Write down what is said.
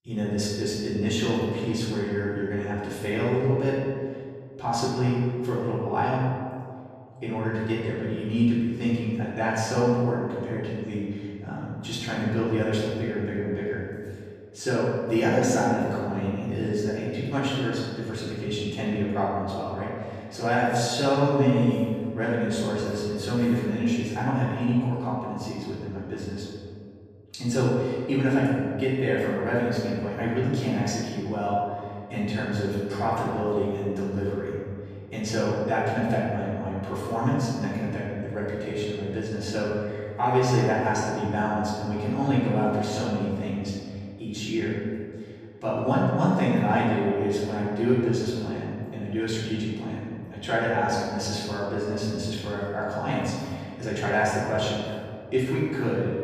you know, this, this initial piece where you're, you're going to have to fail a little bit, possibly for a little while. In order to get there, but you need to be thinking uh, that's so important compared to the um, just trying to build the other stuff bigger and bigger and bigger. So the other side of the coin is that hey, too much diversification can be a problem as well, right? So I have so many revenue sources in so many different industries. I don't have any core competencies within my business, and so even if I can get there from a revenue standpoint, I really can't execute well in terms of profitability and delivery. And so that can affect my, my performance and that can affect the reputation of my business. So obviously that has to be balanced and we can only go after so many things each year. But one, one thing that I do is when I do a business plan and I do a strategic plan, I try to ask, and this is for our business and this is for our, our clients, as I try to ask the question, if we could,